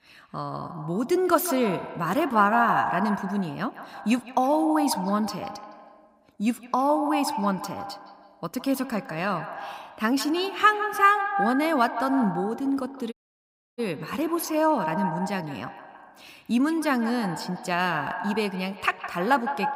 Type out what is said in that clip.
어, 모든 것을 말해봐라 라는 부분이에요. You've always wanted. You've always wanted. 어떻게 해석할까요 당신이 항상 원해왔던 모든 것들을 말해보세요 라는 문장이에요 이 문장은 진짜 입에 그냥 탁